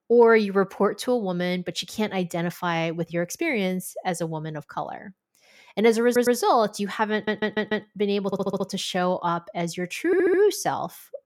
or you report to a woman, but you can't identify with your experience as a woman of color. And as a result, you haven't been able to show up as your true self,